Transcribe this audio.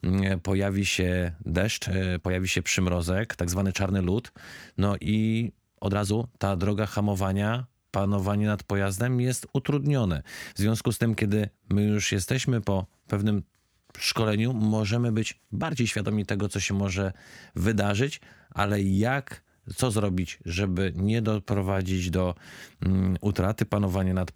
pojawi się deszcz, pojawi się przymrozek, tak zwany czarny lód, no i od razu ta droga hamowania, panowanie nad pojazdem jest utrudnione. W związku z tym, kiedy my już jesteśmy po pewnym w szkoleniu możemy być bardziej świadomi tego co się może wydarzyć, ale jak co zrobić, żeby nie doprowadzić do um, utraty panowania nad